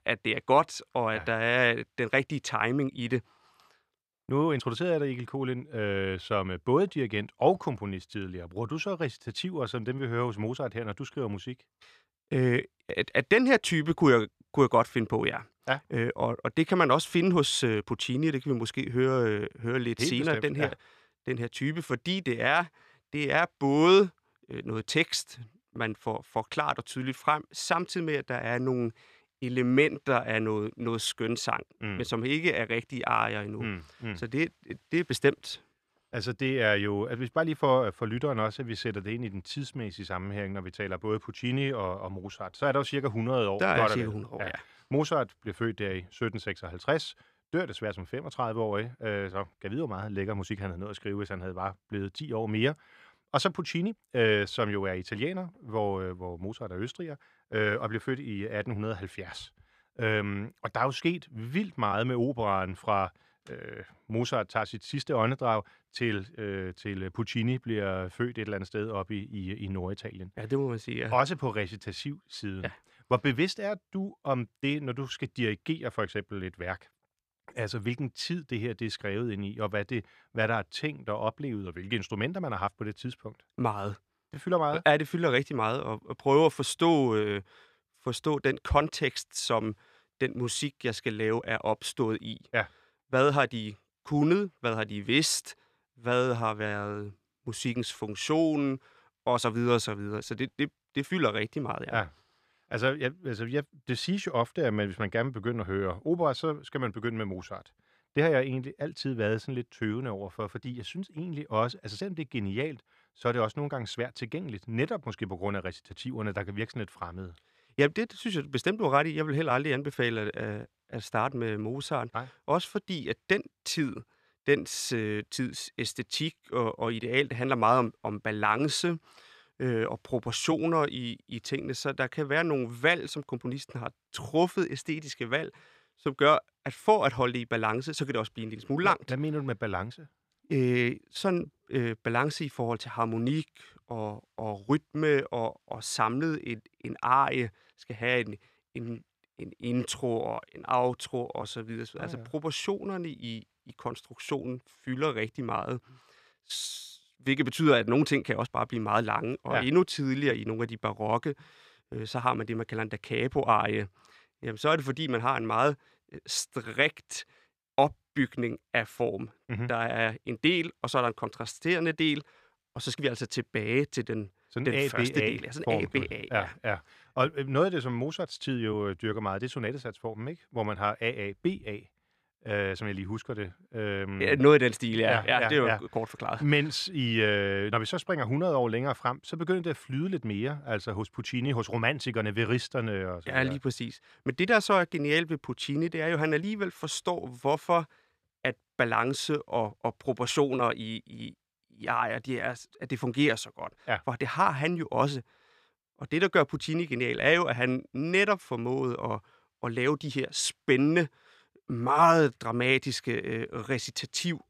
at det er godt, og ja. at der er den rigtige timing i det. Nu introducerer jeg dig, Egil Kolin, øh, som både dirigent og komponist tidligere. Bruger du så recitativer, som dem, vi hører hos Mozart her, når du skriver musik? Øh, at, at den her type kunne jeg kunne jeg godt finde på ja, ja. Øh, og, og det kan man også finde hos uh, Puccini, det kan vi måske høre øh, høre lidt helt senere den her, ja. den her type fordi det er det er både øh, noget tekst man får, får klart og tydeligt frem samtidig med at der er nogle elementer af noget noget skøn sang mm. men som ikke er rigtig arier endnu. Mm. Mm. så det det er bestemt Altså det er jo, at hvis bare lige for, for lytteren også, at vi sætter det ind i den tidsmæssige sammenhæng, når vi taler både Puccini og, og Mozart, så er der jo cirka 100 år. Der er godt, 100 år. Ja. Mozart blev født der i 1756, dør desværre som 35-årig, så kan vi jo meget lækker musik, han havde nået at skrive, hvis han havde bare blevet 10 år mere. Og så Puccini, som jo er italiener, hvor, hvor Mozart er Østriger, og blev født i 1870. og der er jo sket vildt meget med operaen fra, Mozart tager sit sidste åndedrag til, til Puccini bliver født et eller andet sted oppe i, i, i Norditalien. Ja, det må man sige. Ja. Også på recitativ side. Ja. Hvor bevidst er du om det, når du skal dirigere for eksempel et værk? Altså, hvilken tid det her det er skrevet ind i, og hvad det, hvad der er tænkt og oplevet, og hvilke instrumenter man har haft på det tidspunkt? Meget. Det fylder meget? Ja, det fylder rigtig meget og at prøve forstå, øh, at forstå den kontekst, som den musik, jeg skal lave, er opstået i. Ja. Hvad har de kunnet? Hvad har de vidst? Hvad har været musikkens funktion? Og så videre, så videre. Så det, det, det fylder rigtig meget, ja. ja. Altså, jeg, altså jeg, det siges jo ofte, at hvis man gerne vil begynde at høre opera, så skal man begynde med Mozart. Det har jeg egentlig altid været sådan lidt tøvende overfor, fordi jeg synes egentlig også, altså selvom det er genialt, så er det også nogle gange svært tilgængeligt, netop måske på grund af recitativerne, der kan virke sådan lidt fremmede. Ja, det synes jeg bestemt, du er ret i. Jeg vil heller aldrig anbefale... At, at starte med Mozart, Nej. også fordi at den tid, dens øh, tids æstetik og, og ideal, det handler meget om om balance øh, og proportioner i, i tingene, så der kan være nogle valg, som komponisten har truffet, æstetiske valg, som gør, at for at holde det i balance, så kan det også blive en lille smule langt. Hvad ja, mener du med balance? Øh, sådan øh, balance i forhold til harmonik og, og rytme og, og samlet et, en arie skal have en, en en intro og en outro osv. Altså proportionerne i, i konstruktionen fylder rigtig meget. Hvilket betyder, at nogle ting kan også bare blive meget lange. Og ja. endnu tidligere i nogle af de barokke, øh, så har man det, man kalder en da capo Jamen så er det, fordi man har en meget strikt opbygning af form. Mm-hmm. Der er en del, og så er der en kontrasterende del, og så skal vi altså tilbage til den sådan den a, første a, B, a del altså en ABA. Ja, ja. Og noget af det som Mozarts tid jo dyrker meget, det er sonatesatsformen, ikke, hvor man har AABA, a, a, B, a øh, som jeg lige husker det. Øhm. Ja, noget af den stil, ja. ja, ja, ja, ja det er godt ja. kort forklaret. Mens i øh, når vi så springer 100 år længere frem, så begynder det at flyde lidt mere, altså hos Puccini, hos romantikerne, veristerne og sådan Ja, lige præcis. Men det der så er genial ved Puccini, det er jo at han alligevel forstår, hvorfor at balance og, og proportioner i, i Ja, ja det er, at det fungerer så godt. Ja. For det har han jo også. Og det der gør Puccini genial er jo at han netop formåede at at lave de her spændende, meget dramatiske recitativ